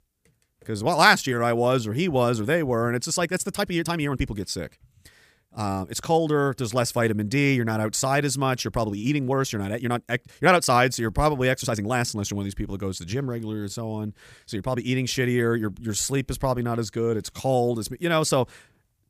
well, last year I was, or he was, or they were, and it's just like that's the type of year, time of year when people get sick. Uh, it's colder. There's less vitamin D. You're not outside as much. You're probably eating worse. You're not. You're not. You're not outside, so you're probably exercising less, unless you're one of these people that goes to the gym regularly or so on. So you're probably eating shittier. Your your sleep is probably not as good. It's cold. It's you know so.